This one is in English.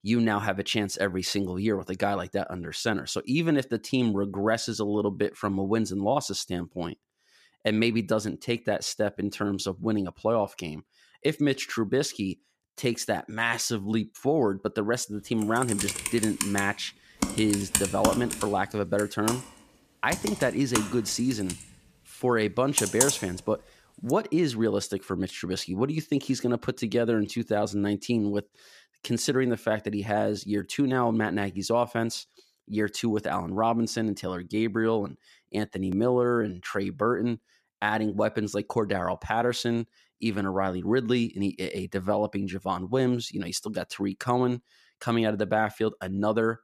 you now have a chance every single year with a guy like that under center. So, even if the team regresses a little bit from a wins and losses standpoint, and maybe doesn't take that step in terms of winning a playoff game, if Mitch Trubisky takes that massive leap forward, but the rest of the team around him just didn't match his development, for lack of a better term, I think that is a good season. For a bunch of Bears fans, but what is realistic for Mitch Trubisky? What do you think he's going to put together in 2019? With considering the fact that he has year two now in Matt Nagy's offense, year two with Allen Robinson and Taylor Gabriel and Anthony Miller and Trey Burton, adding weapons like Cordaro Patterson, even a Riley Ridley, and he, a developing Javon Wims, you know, he still got Tariq Cohen coming out of the backfield, another